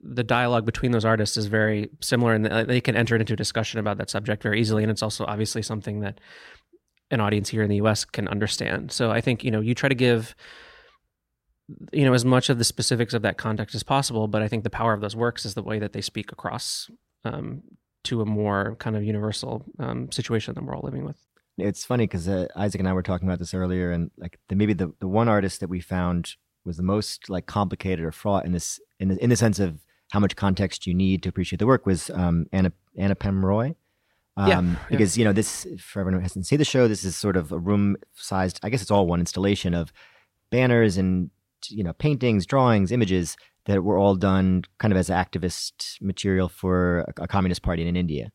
the dialogue between those artists is very similar, and they can enter into a discussion about that subject very easily, and it's also obviously something that an audience here in the U.S. can understand. So I think, you know, you try to give you know, as much of the specifics of that context as possible, but I think the power of those works is the way that they speak across um, to a more kind of universal um, situation that we're all living with. It's funny because uh, Isaac and I were talking about this earlier, and like the, maybe the, the one artist that we found was the most like complicated or fraught in this in the, in the sense of how much context you need to appreciate the work was um, Anna Anna Pemroy. Um yeah, yeah. because you know this for everyone who hasn't seen the show, this is sort of a room-sized. I guess it's all one installation of banners and you know paintings drawings images that were all done kind of as activist material for a, a communist party in, in India